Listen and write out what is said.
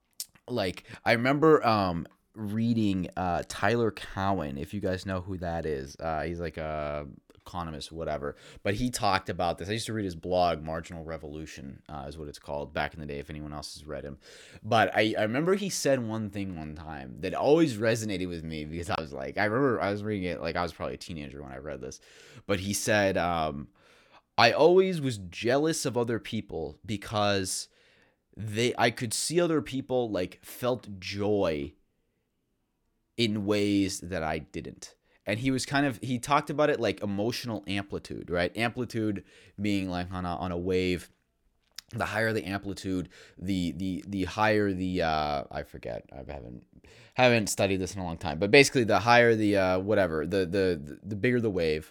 like I remember um reading uh Tyler Cowan, if you guys know who that is. Uh he's like uh Economist, whatever, but he talked about this. I used to read his blog, "Marginal Revolution," uh, is what it's called back in the day. If anyone else has read him, but I, I remember he said one thing one time that always resonated with me because I was like, I remember I was reading it like I was probably a teenager when I read this. But he said, um, I always was jealous of other people because they, I could see other people like felt joy in ways that I didn't. And he was kind of he talked about it like emotional amplitude, right? Amplitude being like on a, on a wave. The higher the amplitude, the the the higher the uh I forget I haven't haven't studied this in a long time. But basically, the higher the uh whatever the the the, the bigger the wave,